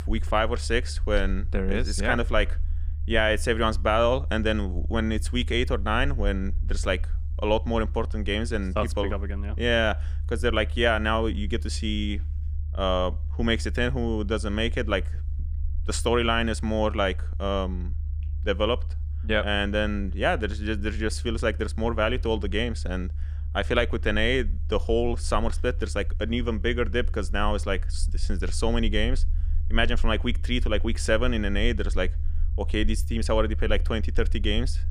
week five or six when there it's, is it's yeah. kind of like. Yeah, it's everyone's battle and then when it's week 8 or 9 when there's like a lot more important games and Starts people to pick up again, Yeah, yeah cuz they're like yeah, now you get to see uh, who makes it and who doesn't make it like the storyline is more like um, developed. Yeah. And then yeah, there's just there just feels like there's more value to all the games and I feel like with an A, the whole summer split there's like an even bigger dip cuz now it's like since there's so many games, imagine from like week 3 to like week 7 in an A there's like okay these teams have already played like 20 30 games